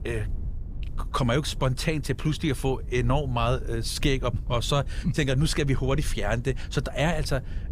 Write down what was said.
øh, kommer jo ikke spontant til pludselig at få enormt meget øh, skæg op, og, og så tænker jeg, nu skal vi hurtigt fjerne det. Så der er altså,